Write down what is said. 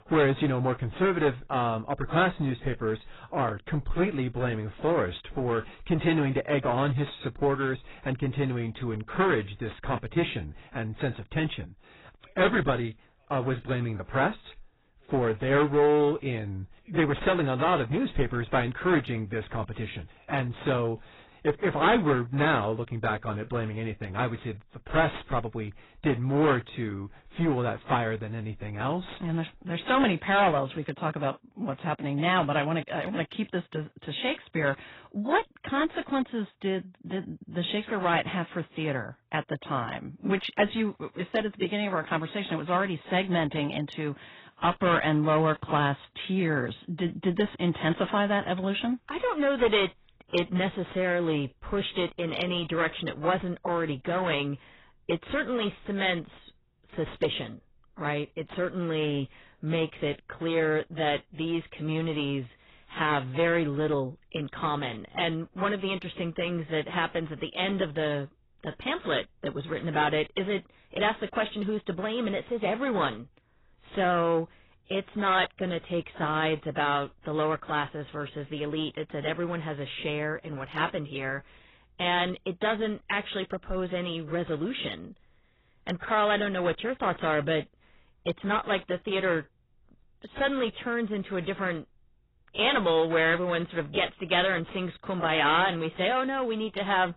Whereas, you know, more conservative um, upper-class newspapers are completely blaming Forrest for continuing to egg on his supporters and continuing to encourage this competition and sense of tension. Everybody uh, was blaming the press for their role in. They were selling a lot of newspapers by encouraging this competition, and so. If, if I were now looking back on it blaming anything I would say that the press probably did more to fuel that fire than anything else and there's, there's so many parallels we could talk about what's happening now but I want to I want to keep this to, to Shakespeare what consequences did, did the Shakespeare riot have for theater at the time which as you said at the beginning of our conversation it was already segmenting into upper and lower class tiers did did this intensify that evolution I don't know that it it necessarily pushed it in any direction it wasn't already going it certainly cements suspicion right it certainly makes it clear that these communities have very little in common and one of the interesting things that happens at the end of the the pamphlet that was written about it is it it asks the question who's to blame and it says everyone so it's not going to take sides about the lower classes versus the elite. It's that everyone has a share in what happened here. And it doesn't actually propose any resolution. And Carl, I don't know what your thoughts are, but it's not like the theater suddenly turns into a different animal where everyone sort of gets together and sings kumbaya and we say, oh no, we need to have